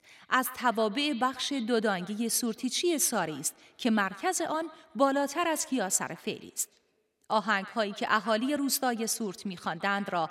از توابع بخش دودانگی سورتیچی ساری است که مرکز آن بالاتر از کیاسر فعلی است. آهنگ هایی که اهالی روستای سورت می را سورت مینامیدند